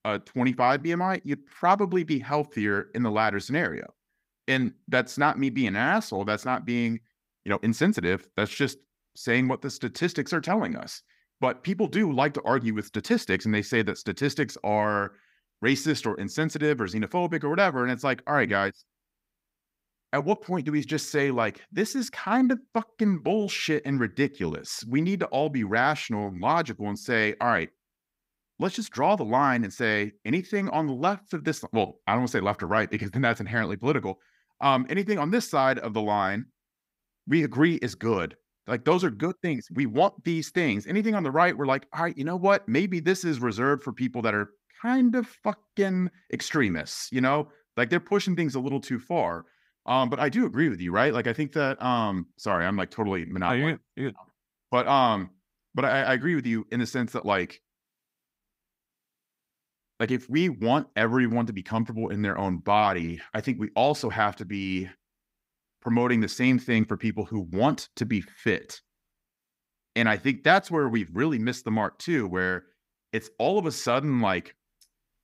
a 25 BMI, you'd probably be healthier in the latter scenario. And that's not me being an asshole. That's not being, you know, insensitive. That's just saying what the statistics are telling us. But people do like to argue with statistics. And they say that statistics are racist or insensitive or xenophobic or whatever. And it's like, all right, guys, at what point do we just say, like, this is kind of fucking bullshit and ridiculous. We need to all be rational and logical and say, all right, let's just draw the line and say anything on the left of this. Well, I don't want to say left or right, because then that's inherently political um anything on this side of the line we agree is good like those are good things we want these things anything on the right we're like all right you know what maybe this is reserved for people that are kind of fucking extremists you know like they're pushing things a little too far um but i do agree with you right like i think that um sorry i'm like totally are you, are you- but um but I, I agree with you in the sense that like like if we want everyone to be comfortable in their own body, I think we also have to be promoting the same thing for people who want to be fit. And I think that's where we've really missed the mark too, where it's all of a sudden like